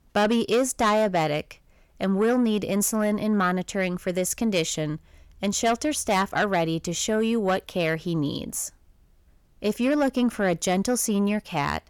Bubby is diabetic and will need insulin and in monitoring for this condition, and shelter staff are ready to show you what care he needs. If you're looking for a gentle senior cat